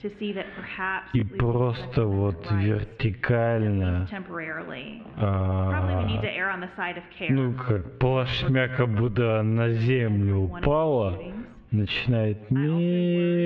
И просто вот вертикально... Ну, как плашмя, как будто на Землю упала, начинает